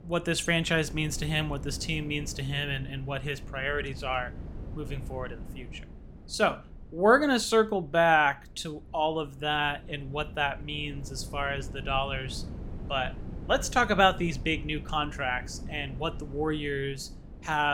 what this franchise means to him, what this team means to him, and and what his priorities are moving forward in the future. So we're going to circle back to all of that and what that means as far as the dollars but let's talk about these big new contracts and what the warriors